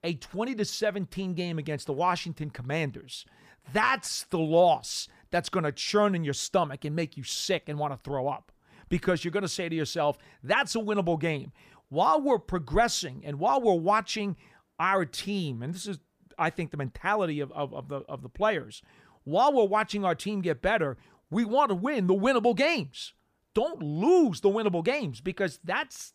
a 20 to 17 game against the Washington Commanders, that's the loss. That's gonna churn in your stomach and make you sick and want to throw up, because you're gonna to say to yourself, "That's a winnable game." While we're progressing and while we're watching our team, and this is, I think, the mentality of, of of the of the players, while we're watching our team get better, we want to win the winnable games. Don't lose the winnable games, because that's